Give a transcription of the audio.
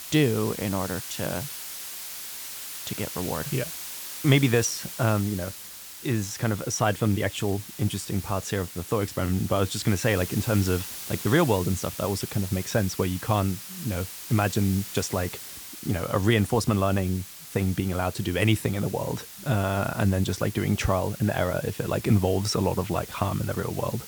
do in order to to get reward. Yeah, maybe this, um, you know, is kind of aside from the actual interesting parts here of the thought experiment. But I was just going to say, like, in terms of like the real world and stuff, that also kind of makes sense. Where you can't, you know, imagine just like you know a reinforcement learning thing being allowed to do anything in the world, uh, and then just like doing trial and error if it like involves a lot of like harm in the real world.